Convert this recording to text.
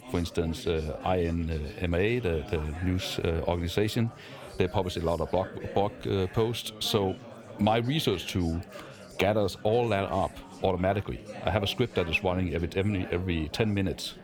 for instance, uh, INMA, the, the news uh, organization, they publish a lot of blog, blog uh, posts. So my research to Gathers all that up automatically. I have a script that is running every, every, every 10 minutes